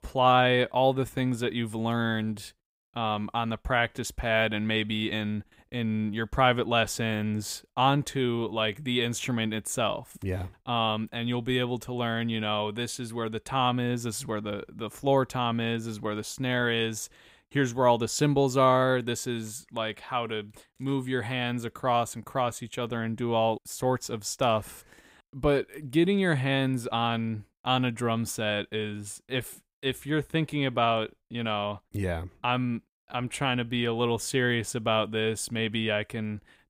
all the things that you've learned um, on the practice pad and maybe in in your private lessons onto like the instrument itself. Yeah. Um. And you'll be able to learn. You know, this is where the tom is. This is where the the floor tom is. This is where the snare is. Here's where all the cymbals are. This is like how to move your hands across and cross each other and do all sorts of stuff. But getting your hands on on a drum set is if if you're thinking about you know. Yeah. I'm. I'm trying to be a little serious about this. Maybe I can